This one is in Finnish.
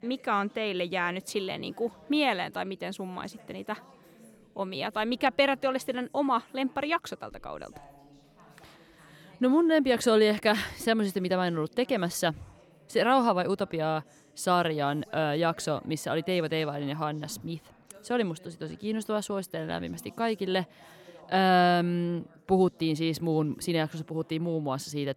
mikä on teille jäänyt silleen niin kuin mieleen tai miten summaisitte niitä? omia, tai mikä peräti olisi teidän oma lempparijakso tältä kaudelta? No mun lempijakso oli ehkä semmoisista, mitä mä en ollut tekemässä. Se Rauha vai Utopia-sarjan jakso, missä oli Teivo Teivainen ja Hanna Smith. Se oli musta tosi, tosi kiinnostava, suosittelen lämpimästi kaikille. Öm, puhuttiin siis muun, siinä jaksossa puhuttiin muun muassa siitä,